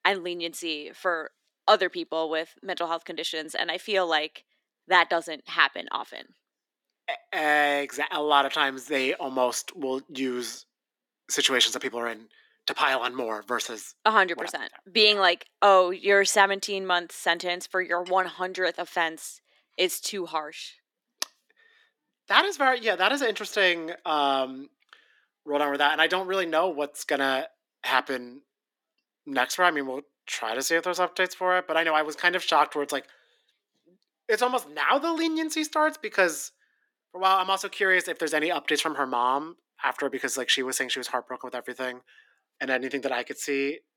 and leniency for other people with mental health conditions. And I feel like that doesn't happen often. Exactly. A, a lot of times they almost will use situations that people are in to pile on more versus 100% whatever. being yeah. like, oh, your 17 month sentence for your 100th offense. It's too harsh. That is very yeah, that is an interesting um roll down with that. And I don't really know what's gonna happen next. For I mean, we'll try to see if there's updates for it. But I know I was kind of shocked where it's like it's almost now the leniency starts because for a while. I'm also curious if there's any updates from her mom after because like she was saying she was heartbroken with everything and anything that I could see.